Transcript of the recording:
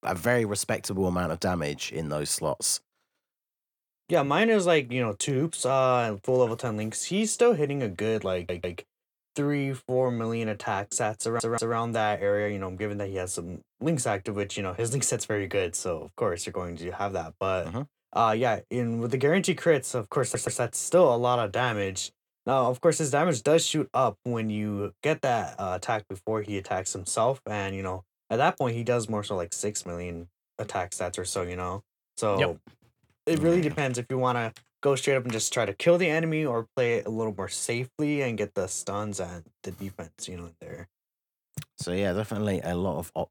a very respectable amount of damage in those slots. Yeah, mine is like you know tubes uh, and full level ten links. He's still hitting a good like three four million attack stats around that area. You know, given that he has some links active, which you know his link sets very good. So of course, you're going to have that, but. Uh-huh. Uh yeah, in with the guarantee crits, of course that's still a lot of damage. Now of course his damage does shoot up when you get that uh, attack before he attacks himself, and you know at that point he does more so like six million attack stats or so. You know, so yep. it really yeah. depends if you want to go straight up and just try to kill the enemy or play it a little more safely and get the stuns and the defense. You know there. So yeah, definitely a lot of